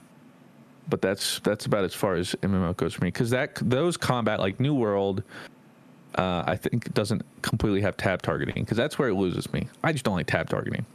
But that's that's about as far as MMO goes for me because that those combat like New World, uh, I think doesn't completely have tab targeting because that's where it loses me. I just don't like tab targeting.